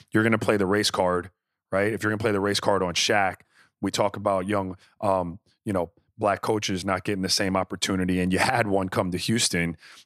You're gonna play the race card, right? If you're gonna play the race card on Shaq, we talk about young um you know black coaches not getting the same opportunity, and you had one come to Houston.